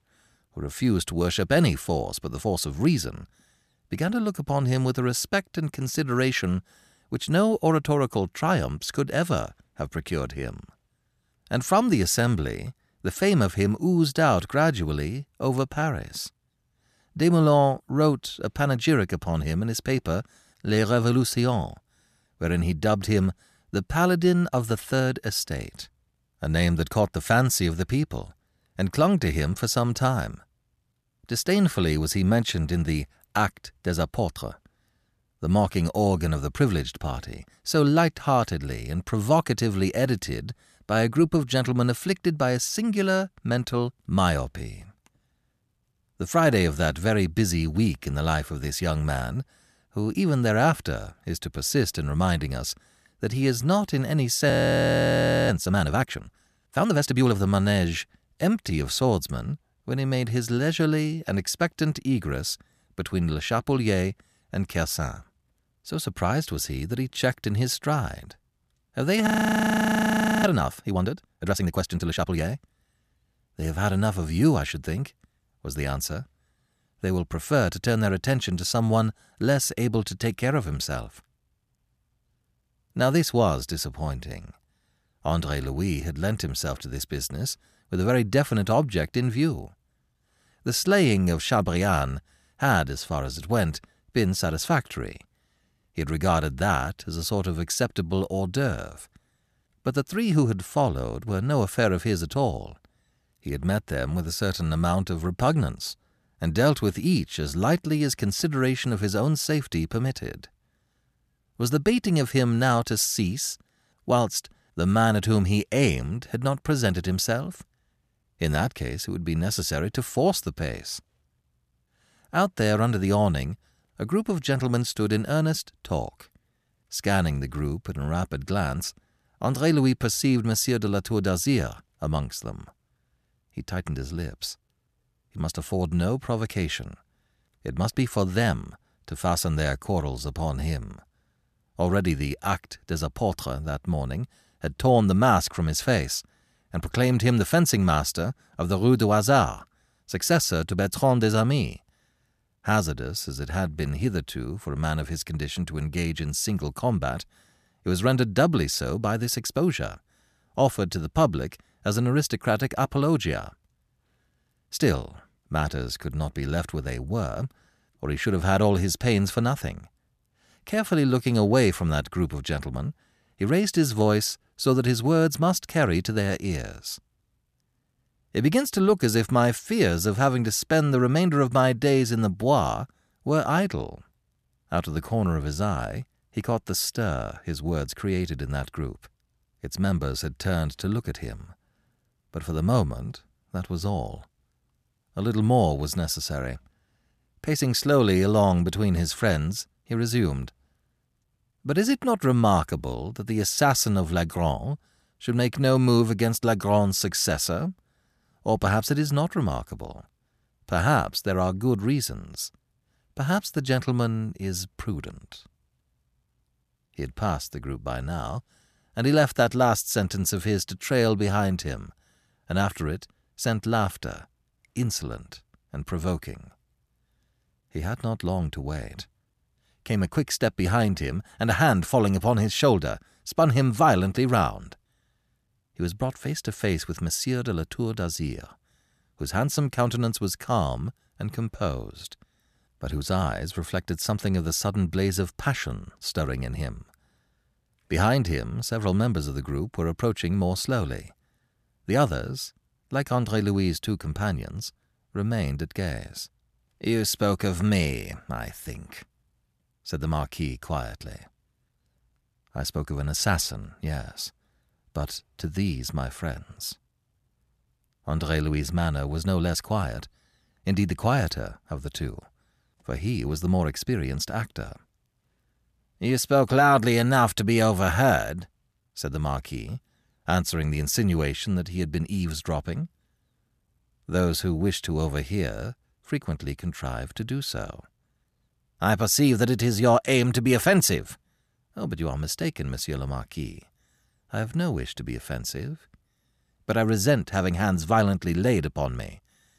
who refused to worship any force but the force of reason, began to look upon him with a respect and consideration which no oratorical triumphs could ever have procured him. And from the assembly, the fame of him oozed out gradually over Paris. Desmoulins wrote a panegyric upon him in his paper Les Révolutions, wherein he dubbed him the Paladin of the Third Estate, a name that caught the fancy of the people, and clung to him for some time. Disdainfully was he mentioned in the Acte des Apôtres, the mocking organ of the privileged party, so light-heartedly and provocatively edited by a group of gentlemen afflicted by a singular mental myopy. The Friday of that very busy week in the life of this young man, who even thereafter is to persist in reminding us that he is not in any sense a man of action, found the vestibule of the manège empty of swordsmen when he made his leisurely and expectant egress between Le Chapelier and Kersin. So surprised was he that he checked in his stride. "'Have they had enough?' he wondered, addressing the question to Le Chapelier. "'They have had enough of you, I should think,' was the answer. "'They will prefer to turn their attention to someone less able to take care of himself.' Now this was disappointing. André Louis had lent himself to this business with a very definite object in view. The slaying of Chabrian had as far as it went been satisfactory. He had regarded that as a sort of acceptable hors d'oeuvre, but the three who had followed were no affair of his at all. He had met them with a certain amount of repugnance and dealt with each as lightly as consideration of his own safety permitted was the baiting of him now to cease whilst the man at whom he aimed had not presented himself in that case it would be necessary to force the pace. out there under the awning a group of gentlemen stood in earnest talk scanning the group at a rapid glance andré louis perceived monsieur de la tour d'azyr amongst them he tightened his lips he must afford no provocation it must be for them to fasten their quarrels upon him already the acte des apotres that morning had torn the mask from his face and proclaimed him the fencing master of the rue du Hazard, successor to bertrand des amis hazardous as it had been hitherto for a man of his condition to engage in single combat it was rendered doubly so by this exposure offered to the public as an aristocratic apologia. still matters could not be left where they were or he should have had all his pains for nothing. Carefully looking away from that group of gentlemen, he raised his voice so that his words must carry to their ears. It begins to look as if my fears of having to spend the remainder of my days in the Bois were idle. Out of the corner of his eye, he caught the stir his words created in that group. Its members had turned to look at him. But for the moment, that was all. A little more was necessary. Pacing slowly along between his friends, he resumed but is it not remarkable that the assassin of lagrand should make no move against lagrand's successor or perhaps it is not remarkable perhaps there are good reasons perhaps the gentleman is prudent. he had passed the group by now and he left that last sentence of his to trail behind him and after it sent laughter insolent and provoking he had not long to wait. Came a quick step behind him, and a hand falling upon his shoulder, spun him violently round. He was brought face to face with Monsieur de la Tour d'Azire, whose handsome countenance was calm and composed, but whose eyes reflected something of the sudden blaze of passion stirring in him. Behind him, several members of the group were approaching more slowly. The others, like Andre Louis's two companions, remained at gaze. You spoke of me, I think. Said the Marquis quietly. I spoke of an assassin, yes, but to these, my friends. Andre Louis's manner was no less quiet; indeed, the quieter of the two, for he was the more experienced actor. You spoke loudly enough to be overheard," said the Marquis, answering the insinuation that he had been eavesdropping. Those who wish to overhear frequently contrive to do so. I perceive that it is your aim to be offensive. Oh, but you are mistaken, Monsieur le Marquis. I have no wish to be offensive. But I resent having hands violently laid upon me,